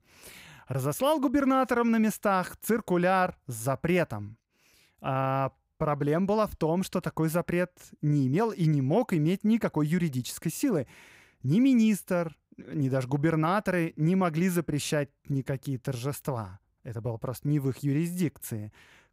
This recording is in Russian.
разослал губернаторам на местах циркуляр с запретом. А Проблема была в том, что такой запрет не имел и не мог иметь никакой юридической силы. Ни министр, ни даже губернаторы не могли запрещать никакие торжества. Это было просто не в их юрисдикции.